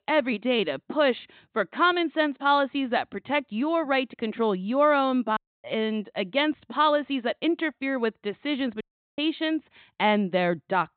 every day to push for common sense policies that protect your right to control your own body and against policies that interfere with decisions between patients and their